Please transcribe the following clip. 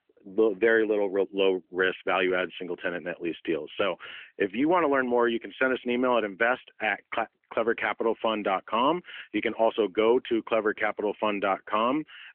little, very little real low risk value add single tenant net lease deals so if you want to learn more you can send us an email at invest at cl- CleverCapitalFund.com. You can also go to clevercapitalfund.com.